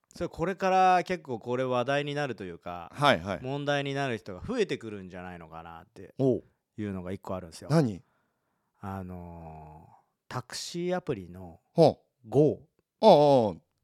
それこれから結構これ話題になるというか、はいはい、問題になる人が増えてくるんじゃないのかなっていうのが一個あるんですよ何あのー、タクシーアプリの GO あ,あ,あ